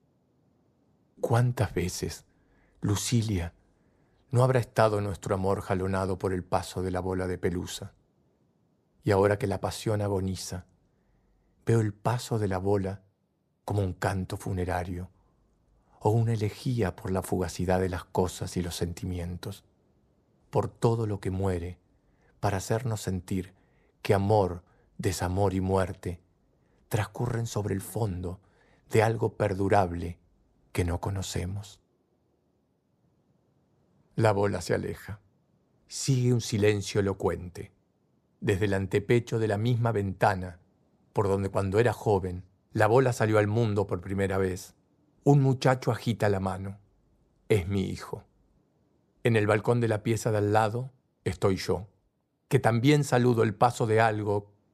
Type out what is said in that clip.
¿Cuántas veces, Lucilia, no habrá estado nuestro amor jalonado por el paso de la bola de pelusa? Y ahora que la pasión agoniza, Veo el paso de la bola como un canto funerario o una elegía por la fugacidad de las cosas y los sentimientos, por todo lo que muere para hacernos sentir que amor, desamor y muerte transcurren sobre el fondo de algo perdurable que no conocemos. La bola se aleja. Sigue un silencio elocuente desde el antepecho de la misma ventana por donde cuando era joven la bola salió al mundo por primera vez. Un muchacho agita la mano. Es mi hijo. En el balcón de la pieza de al lado estoy yo, que también saludo el paso de algo